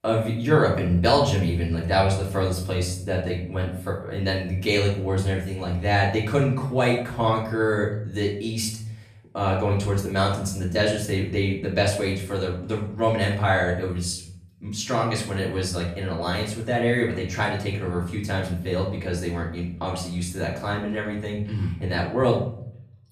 of europe in belgium even like that was the furthest place that they went for and then the gaelic wars and everything like that they couldn't quite conquer the east uh, going towards the mountains and the deserts they they the best way for the the roman empire it was strongest when it was like in an alliance with that area but they tried to take it over a few times and failed because they weren't you know, obviously used to that climate and everything mm-hmm. in that world